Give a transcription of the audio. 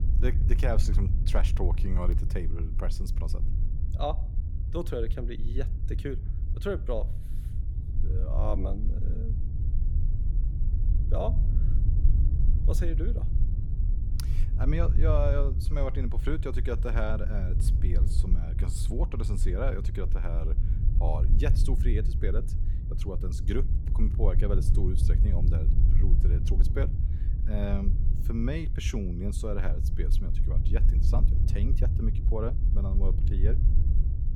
det, det krävs liksom trash talking och lite tablet presence på något sätt. Ja, då tror jag det kan bli jättekul. Jag tror det är bra. Ja, men. Ja, vad säger du då? Men jag, jag, som jag varit inne på förut, jag tycker att det här är ett spel som är ganska svårt att recensera. Jag tycker att det här har jättestor frihet i spelet. Jag tror att ens grupp kommer påverka väldigt stor utsträckning om det här är ett roligt eller ett tråkigt spel. För mig personligen så är det här ett spel som jag tycker har varit jätteintressant. Jag har tänkt jättemycket på det mellan våra partier.